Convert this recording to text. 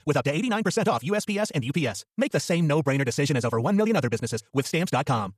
with up to 89% off USPS and UPS. Make the same no brainer decision as over 1 million other businesses with stamps.com.